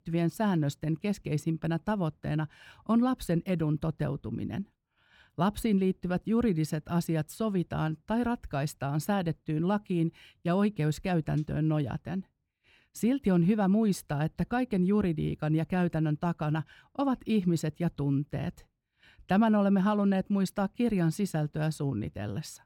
säännösten keskeisimpänä tavoitteena on lapsen edun toteutuminen. Lapsiin liittyvät juridiset asiat sovitaan tai ratkaistaan säädettyyn lakiin ja oikeuskäytäntöön nojaten. Silti on hyvä muistaa, että kaiken juridiikan ja käytännön takana ovat ihmiset ja tunteet. Tämän olemme halunneet muistaa kirjan sisältöä suunnitellessa.